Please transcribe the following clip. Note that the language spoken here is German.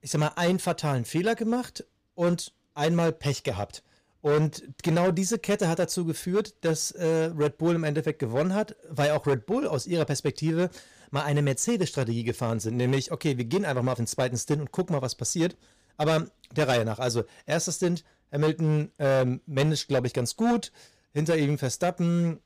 ich sag mal, einen fatalen Fehler gemacht und einmal Pech gehabt. Und genau diese Kette hat dazu geführt, dass äh, Red Bull im Endeffekt gewonnen hat, weil auch Red Bull aus ihrer Perspektive mal eine Mercedes-Strategie gefahren sind. Nämlich, okay, wir gehen einfach mal auf den zweiten Stint und gucken mal, was passiert. Aber der Reihe nach. Also, erster Stint, Hamilton, Mendes, ähm, glaube ich, ganz gut. Hinter ihm Verstappen,